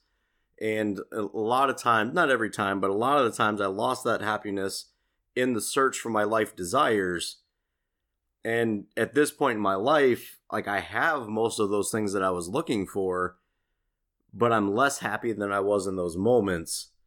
And a lot of times, not every time, but a lot of the times I lost that happiness in the search for my life desires. And at this point in my life, like I have most of those things that I was looking for, but I'm less happy than I was in those moments.